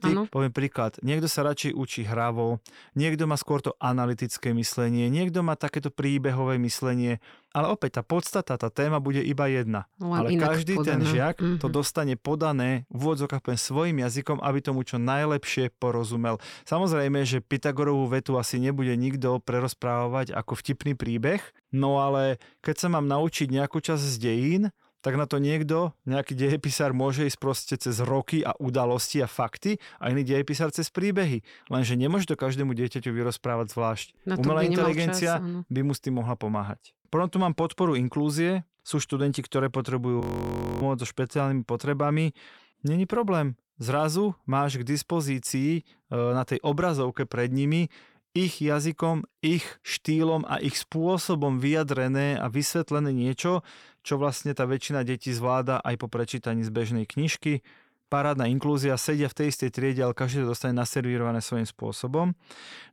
Poviem príklad. Niekto sa radšej učí hravou, niekto má skôr to analytické myslenie, niekto má takéto príbehové myslenie, ale opäť tá podstata, tá téma bude iba jedna. No, ale Každý podľa, ten žiak mm-hmm. to dostane podané v pen svojim jazykom, aby tomu čo najlepšie porozumel. Samozrejme, že Pythagorovú vetu asi nebude nikto prerozprávať ako vtipný príbeh, no ale keď sa mám naučiť nejakú časť z dejín, tak na to niekto, nejaký dejepísar môže ísť proste cez roky a udalosti a fakty a iný dejepísar cez príbehy. Lenže nemôže to každému dieťaťu vyrozprávať zvlášť. Umelá by inteligencia čas, by mu s tým mohla pomáhať. Potom tu mám podporu inklúzie, sú študenti, ktoré potrebujú pomôc so špeciálnymi potrebami, není problém. Zrazu máš k dispozícii na tej obrazovke pred nimi ich jazykom, ich štýlom a ich spôsobom vyjadrené a vysvetlené niečo, čo vlastne tá väčšina detí zvláda aj po prečítaní z bežnej knižky. Parádna inklúzia, sedia v tej istej triede, ale každý to dostane naservírované svojím spôsobom.